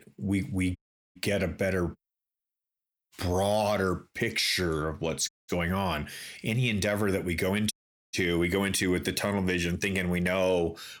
We we get a better broader picture of what's going on any endeavor that we go into we go into with the tunnel vision thinking we know